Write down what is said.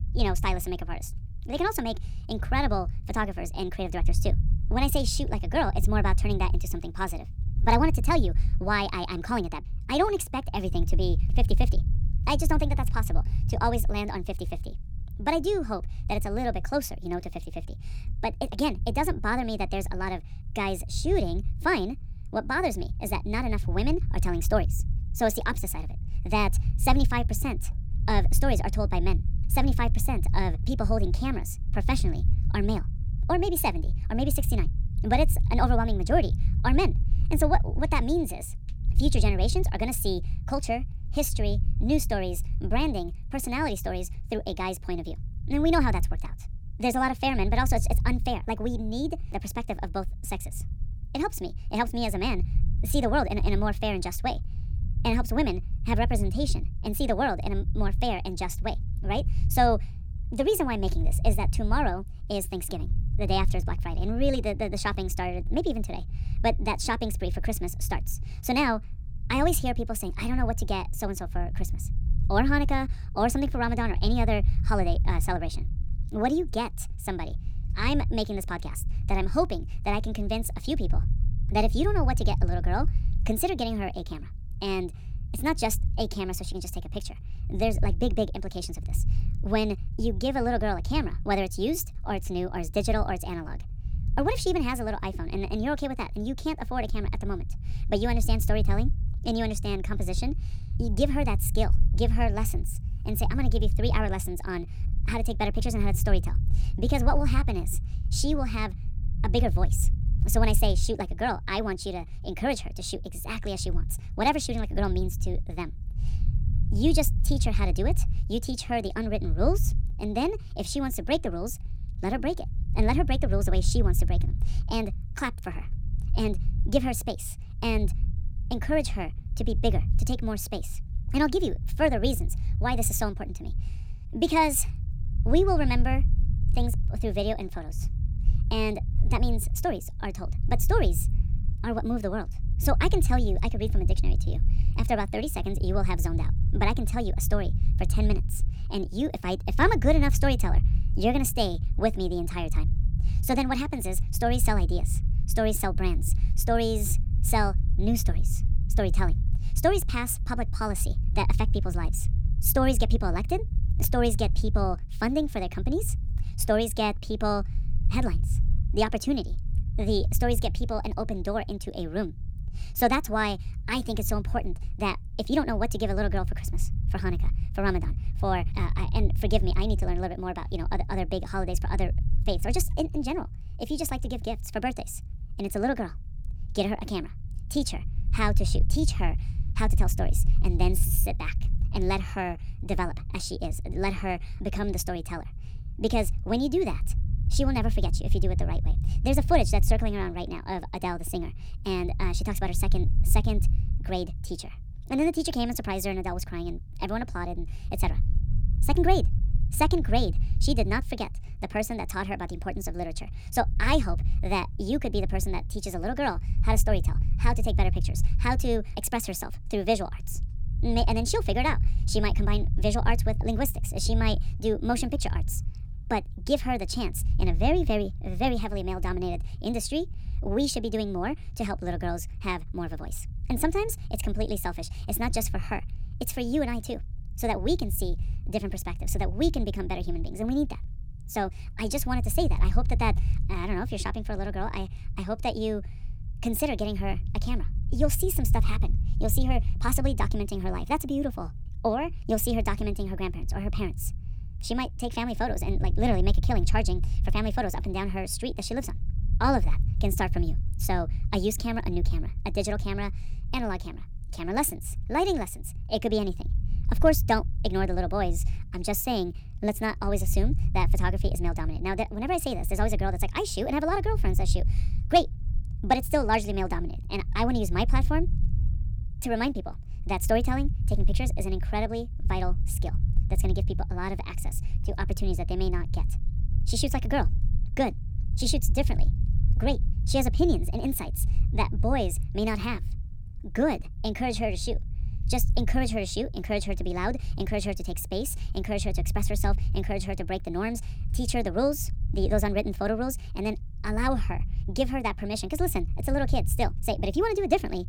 you know stylists and makeup artists they can also make incredible photographers and creative directors too when i say shoot like a girl it's more about turning that into something positive but i wanted to tell you why I, I'm calling it that. I don't expect everything to be 50 50. I just don't think that that's possible to always land on 50 50. But I do hope that it's a little bit closer, you know, to 50 50. But it, again, it doesn't bother me that there's a lot of guys shooting. Fine. What bothers me is that not enough women are telling stories. So it's the opposite side of it that 75% of stories are told by men. 75% of people holding cameras professionally are male, or maybe 70, or maybe 69. But it's an overwhelming majority are men. And so, what, what that means is future generations are going to see culture, history, news stories, branding, personality stories through a guy's point of view. And we know how that's worked out. There's a lot of fair men, but also it's it's unfair. Like we need the perspective of both sexes. It helps me. It helps me as a man see the world in a, in a more fair and just way. And it helps women have representation and see the world in a more fair and just way. Right? So the reason why I'm making this is that tomorrow is Thanksgiving. The day after is Black Friday. And really the the, the shopping started, maybe even today. But that shopping spree for Christmas starts. So now I always hear people saying, I don't know what to get so and so for Christmas or Hanukkah or something for Ramadan or any other holiday uh, celebration. What do you get, somebody? I'm making this podcast that I'm hoping that I can convince a few people that if you don't know what to get a little girl, consider getting her a camera. And it's not just a camera so she can just take a picture. There's like big, big implications of this. When you give a little girl a camera, whether it's used or it's new or it's digital or it's analog, or what if she even has a little iPhone and, and you're okay with that and you can't afford a camera at the moment, but you understand storytelling and you understand composition, you give her that skill, give her lessons, and say, I'm going to give you three hour lessons on how to take better pictures and how to storytell because what will happen is she will have a bigger voice so when i say shoot like a girl i want you to encourage her to shoot exactly as she wants whatever shooting like a girl means to them you just teach her how to do it you teach her the unwritten rules and then if she wants to break the rules let her break it and let her break the rules the way she wants to break them and Clap for her and give her space and encourage her to be bigger, to take more space. And I'll give you further reasons why this is so important to me. Because we will remember things through video and photos. And that means stories are told. But stories are what move the world. So I can tell you, I could read from a dictionary to you after about 30 seconds you will have zoned out but i can tell you a story for 10 minutes and you if i if i'm a good enough storyteller you're gonna stay with me the entire time so then what happens is stories sell ideas stories sell brands stories sell news stories storytelling stories pass public policy that affect people's lives stories get people elected stories get people funding for their companies stories get people headlines the opportunity the stories get people an open door into a room so that's why i think it's so important that if you don't know what to give a little girl for christmas for hanukkah for ramadan for uh, I, and forgive me i need to learn a little bit more about you know other, other big holidays for other faiths or just in, in general if you just like to give gifts for birthdays and it's a little girl get her a camera teach her how to shoot teach her how to tell stories and then sit back and let her develop as she is let her become the storyteller because when you do that she will never forget you if you do it the right way there's a footage that's circling around right now of adele the singer and uh, she talks about her second second Grade teacher. And then the teacher came and surprised her, and Adele was crying, and everyone applauded, and etc. Second grade. Second grade. She did not forget the person that taught her about the importance of literature. So I hope that you could be the person that teaches a little girl how to storytell, how to take better pictures, how to express herself through visual arts. And then she'll figure it out. She might combine visual arts with linguistics. She might do motion picture arts. But give her the chance in a very, very, very heavily male dominated industry. We should be doing more to help little girls have more of a voice. And sometimes it's completely selfish. It's not just for her, it's for you and I too, so that we can see different perspectives, so that we can become better human beings. And we need that. So I just wanted to say that I hope that that uh, I don't know if you're shopping for a little girl I I hope that you consider getting her a camera. You'll see some stuff happen. You'll see her possibly documenting her life. That's beautiful. Or you'll see her documenting her grandparents or her parents. She might take family photos and like literally make a killing charging for family photos up and down her street that she lives on. All of that can start from you. So, a used camera, a new camera, a digital camera, analog camera, camera lessons, lighting lessons. It could be anything. Of course, don't ignore the little boys. I'm just saying, let's not always assume that photography is male dominated. Now, whenever I say this, there's always a girl that's like, I shoot, and I have a lot of girlfriends that shoot. Great, but it's still largely male dominated. And I want to use my platform to remind people. That storytelling, taking pictures, is an incredibly vital skill that's going to give people a lot of access to opportunities that they may not get. She shoots like a girl. Good. She shoots differently. Great. She has opinions and insights that boys may not have. Good. Encourage her to shoot just encourage her to shoot, encourage her to be loud, encourage her to take space, encourage her to express herself, encourage her to break the norms, teach her the rules, the those unwritten photo rules and then allow her, give her that permission cuz listen, it's a little kid still. Say, but if you want to do it differently,